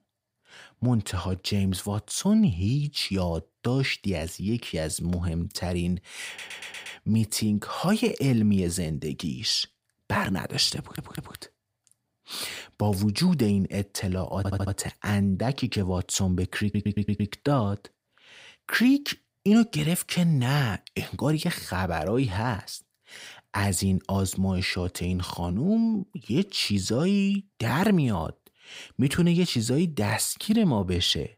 منتها جیمز واتسون هیچ یاد داشتی از یکی از مهمترین میتینگ های علمی زندگیش برنداشته بود با وجود این اطلاعات اندکی که واتسون به کریک داد کریک اینو گرفت که نه انگار یه خبرایی هست از این آزمایشات این خانم یه چیزایی در میاد میتونه یه چیزایی دستگیر ما بشه